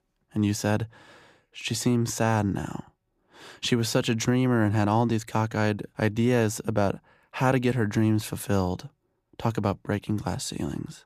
And you said, she seems sad now. She was such a dreamer and had all these cockeyed ideas about how to get her dreams fulfilled. Talk about breaking glass ceilings.